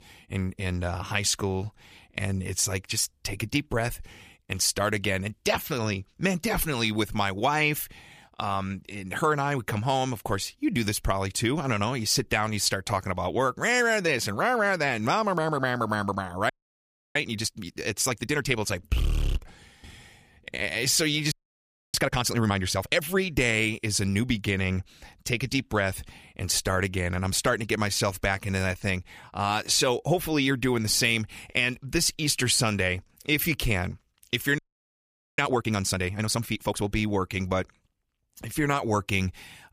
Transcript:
in in uh, high school and it's like just take a deep breath and start again and definitely man definitely with my wife um, and her and I would come home of course you do this probably too I don't know you sit down you start talking about work right and right, this and right, right that and that right, right, right, right, right and you just it's like the dinner table it's like so, you just got to constantly remind yourself every day is a new beginning. Take a deep breath and start again. And I'm starting to get myself back into that thing. Uh, so, hopefully, you're doing the same. And this Easter Sunday, if you can, if you're not working on Sunday, I know some fe- folks will be working, but. If you're not working